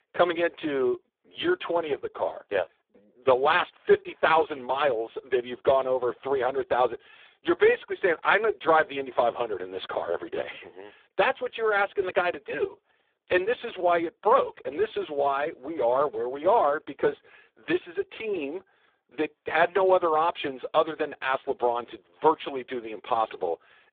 coming into year 20 of the car. Yeah. The last 50,000 miles that you've gone over 300,000. You're basically saying, "I'm going to drive the Indy 500 in this car every day." Mm-hmm. That's what you're asking the guy to do. And this is why it broke. And this is why we are where we are because this is a team. That had no other options other than ask LeBron to virtually do the impossible.